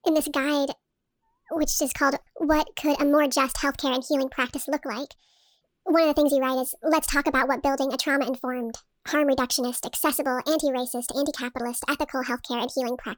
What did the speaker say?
in this guide which is called what could a more just healthcare and healing practice look like? One of the things you write is let's talk about what building a trauma informed, harm reductionist, accessible, anti racist, anti capitalist, ethical healthcare and healing